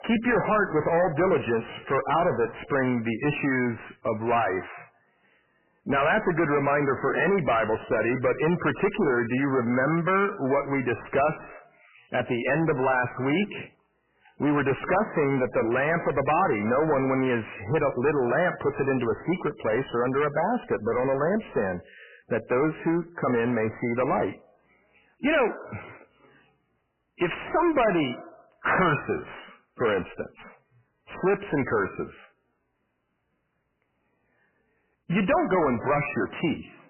Keep your heart with all diligence, for out of it spring the issues of life. Now, that's a good reminder for any Bible study, but in particular, do you remember what we discussed at the end of last week? We were discussing that the lamp of the body, no one, when he has hit a little lamp, puts it into a secret place or under a basket, but on a lampstand that those who come in may see the light. You know, if somebody curses, for instance, slips and curses, you don't go and brush your teeth.